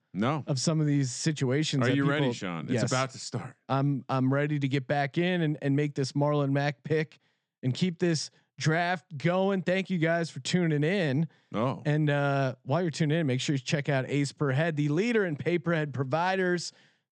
no of some of these situations are that you people, ready Sean yes. It's about to start I'm I'm ready to get back in and, and make this Marlon Mac pick and keep this. Draft going, thank you guys for tuning in. Oh and uh, while you're tuning in, make sure you check out Ace per head, the leader in paperhead providers.